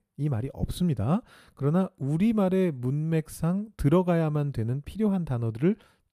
이 말이 없습니다. 그러나 우리말의 문맥상 들어가야만 되는 필요한 단어들을